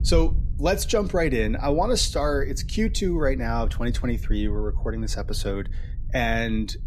So let's jump right in. I want to start. It's Q2 right now, 2023. We're recording this episode. And